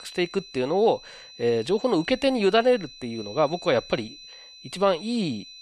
していくっていうのを、え、情報の受け手に委ねるっていうのが、僕はやっぱり、一番いい